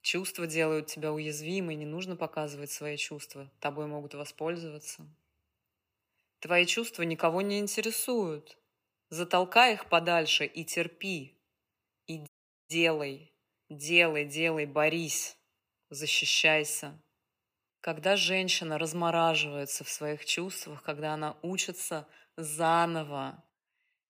Чувства делают тебя уязвимой, не нужно показывать свои чувства. Тобой могут воспользоваться. Твои чувства никого не интересуют. Затолкай их подальше и терпи, и делай. Делай, делай, борись, защищайся. Когда женщина размораживается в своих чувствах, когда она учится заново